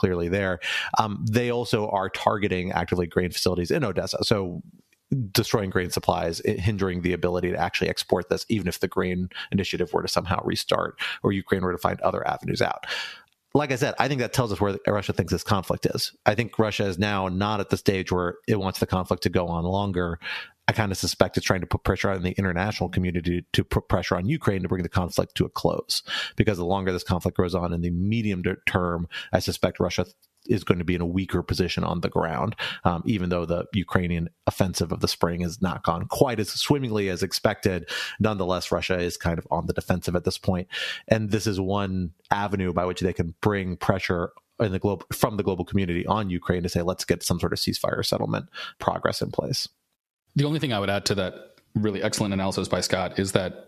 there. Um, they also are targeting actively grain facilities in Odessa. So destroying grain supplies, hindering the ability to actually export this, even if the grain initiative were to somehow restart or Ukraine were to find other avenues out like i said i think that tells us where russia thinks this conflict is i think russia is now not at the stage where it wants the conflict to go on longer i kind of suspect it's trying to put pressure on the international community to put pressure on ukraine to bring the conflict to a close because the longer this conflict goes on in the medium de- term i suspect russia th- is going to be in a weaker position on the ground, um, even though the Ukrainian offensive of the spring has not gone quite as swimmingly as expected. Nonetheless, Russia is kind of on the defensive at this point, and this is one avenue by which they can bring pressure in the globe, from the global community on Ukraine to say, "Let's get some sort of ceasefire settlement progress in place." The only thing I would add to that really excellent analysis by Scott is that.